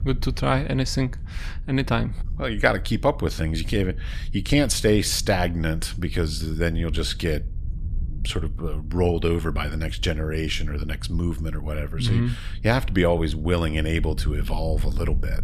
good to try anything, anytime. Well, you got to keep up with things. You can't, even, you can't stay stagnant because then you'll just get sort of rolled over by the next generation or the next movement or whatever. So mm-hmm. you, you have to be always willing and able to evolve a little